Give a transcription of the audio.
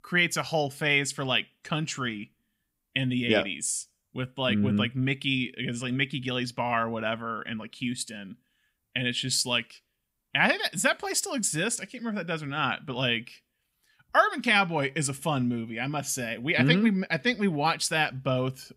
creates a whole phase for like country in the '80s. Yeah with like mm-hmm. with like Mickey it's like Mickey Gillie's bar or whatever in like Houston and it's just like I think that, does that place still exist? i can't remember if that does or not but like urban cowboy is a fun movie i must say we mm-hmm. i think we i think we watched that both